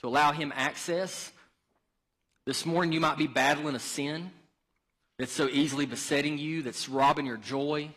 allow Him access. This morning, you might be battling a sin that's so easily besetting you, that's robbing your joy,